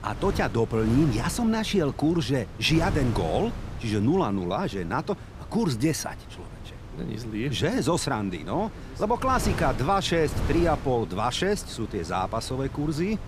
A to ťa doplním, ja som našiel kurz, že žiaden gól, čiže 0-0, že na to, a kurz 10, človeče. Zlý. Že? Zo srandy, no. Lebo klasika 2-6, 3,5, 2-6 sú tie zápasové kurzy.